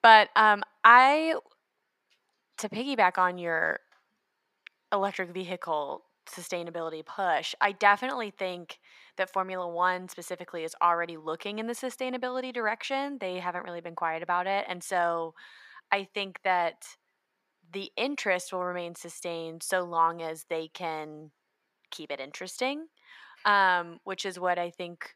But um, I, to piggyback on your electric vehicle sustainability push, I definitely think. That Formula One specifically is already looking in the sustainability direction. They haven't really been quiet about it. And so I think that the interest will remain sustained so long as they can keep it interesting, um, which is what I think